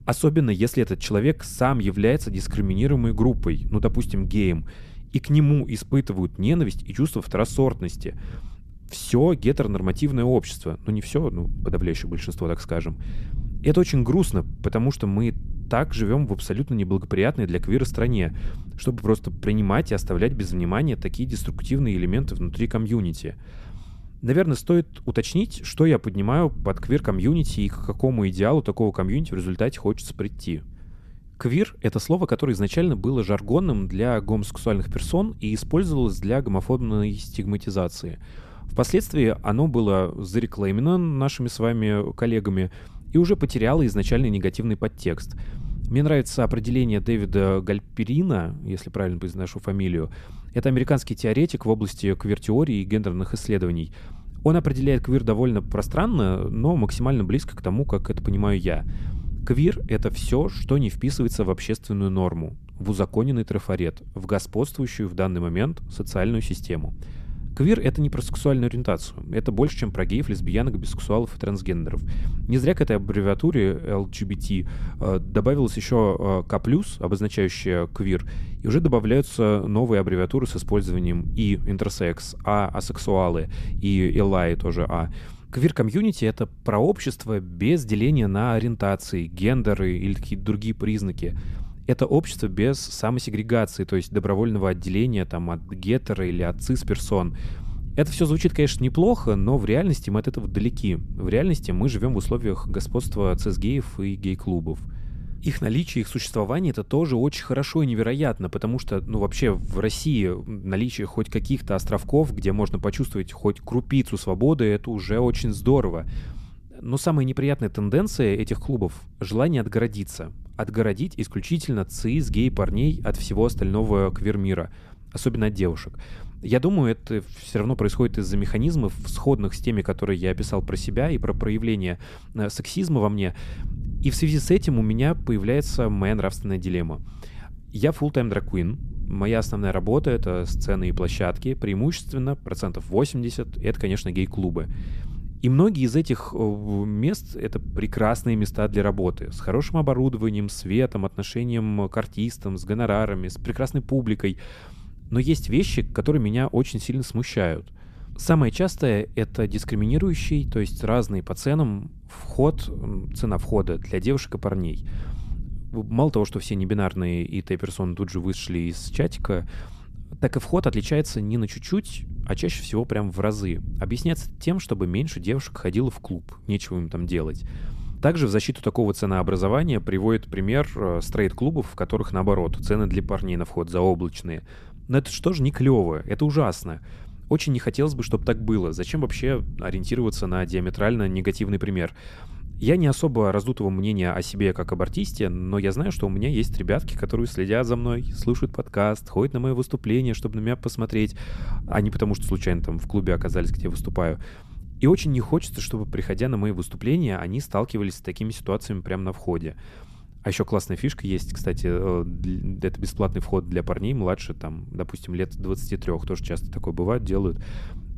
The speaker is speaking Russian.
Особенно если этот человек сам является дискриминируемой группой, ну, допустим, геем, и к нему испытывают ненависть и чувство второсортности. Все гетеронормативное общество. Ну, не все, ну, подавляющее большинство, так скажем. Это очень грустно, потому что мы так живем в абсолютно неблагоприятной для квира стране чтобы просто принимать и оставлять без внимания такие деструктивные элементы внутри комьюнити. Наверное, стоит уточнить, что я поднимаю под квир-комьюнити и к какому идеалу такого комьюнити в результате хочется прийти. Квир — это слово, которое изначально было жаргонным для гомосексуальных персон и использовалось для гомофобной стигматизации. Впоследствии оно было зареклеймено нашими с вами коллегами и уже потеряло изначальный негативный подтекст. Мне нравится определение Дэвида Гальперина, если правильно произношу фамилию. Это американский теоретик в области квир-теории и гендерных исследований. Он определяет квир довольно пространно, но максимально близко к тому, как это понимаю я. Квир — это все, что не вписывается в общественную норму, в узаконенный трафарет, в господствующую в данный момент социальную систему. Квир — это не про сексуальную ориентацию. Это больше, чем про геев, лесбиянок, бисексуалов и трансгендеров. Не зря к этой аббревиатуре LGBT добавилось еще К+, обозначающая квир, и уже добавляются новые аббревиатуры с использованием e, intersex, A, asexuale, и интерсекс, а асексуалы, и элай тоже а. Квир-комьюнити — это про общество без деления на ориентации, гендеры или какие-то другие признаки. Это общество без самосегрегации, то есть добровольного отделения там, от гетера или от цисперсон. Это все звучит, конечно, неплохо, но в реальности мы от этого далеки. В реальности мы живем в условиях господства цисгеев и гей-клубов. Их наличие, их существование — это тоже очень хорошо и невероятно, потому что, ну, вообще в России наличие хоть каких-то островков, где можно почувствовать хоть крупицу свободы, это уже очень здорово. Но самая неприятная тенденция этих клубов — желание отгородиться отгородить исключительно цис, гей, парней от всего остального квермира, особенно от девушек. Я думаю, это все равно происходит из-за механизмов, сходных с теми, которые я описал про себя и про проявление сексизма во мне. И в связи с этим у меня появляется моя нравственная дилемма. Я full тайм дракуин Моя основная работа — это сцены и площадки. Преимущественно процентов 80 — это, конечно, гей-клубы. И многие из этих мест это прекрасные места для работы, с хорошим оборудованием, светом, отношением к артистам, с гонорарами, с прекрасной публикой. Но есть вещи, которые меня очень сильно смущают. Самое частое ⁇ это дискриминирующий, то есть разный по ценам вход, цена входа для девушек и парней. Мало того, что все небинарные и Т-персоны тут же вышли из чатика, так и вход отличается не на чуть-чуть а чаще всего прям в разы. Объясняется тем, чтобы меньше девушек ходило в клуб. Нечего им там делать. Также в защиту такого ценообразования приводит пример стрейд-клубов, в которых наоборот цены для парней на вход заоблачные. Но это что ж тоже не клево, это ужасно. Очень не хотелось бы, чтобы так было. Зачем вообще ориентироваться на диаметрально негативный пример? Я не особо раздутого мнения о себе как об артисте, но я знаю, что у меня есть ребятки, которые, следя за мной, слушают подкаст, ходят на мои выступления, чтобы на меня посмотреть, а не потому что случайно там в клубе оказались, где я выступаю. И очень не хочется, чтобы, приходя на мои выступления, они сталкивались с такими ситуациями прямо на входе. А еще классная фишка есть, кстати, это бесплатный вход для парней младше, там, допустим, лет 23, тоже часто такое бывает, делают.